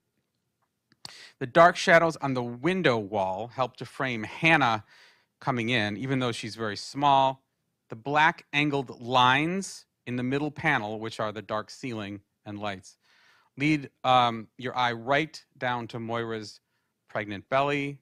The dark shadows on the window wall help to frame Hannah coming in, even though she's very small. The black angled lines in the middle panel, which are the dark ceiling and lights, lead um, your eye right down to Moira's pregnant belly